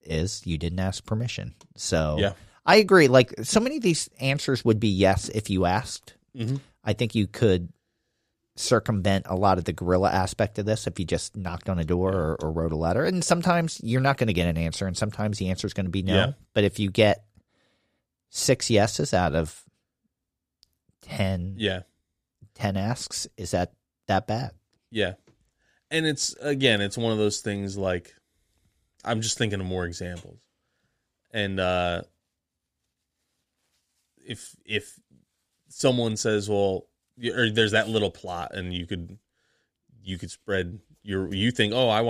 is you didn't ask permission. So yeah i agree like so many of these answers would be yes if you asked mm-hmm. i think you could circumvent a lot of the guerrilla aspect of this if you just knocked on a door or, or wrote a letter and sometimes you're not going to get an answer and sometimes the answer is going to be no yeah. but if you get six yeses out of 10 yeah 10 asks is that that bad yeah and it's again it's one of those things like i'm just thinking of more examples and uh if, if someone says well or there's that little plot and you could you could spread your you think oh i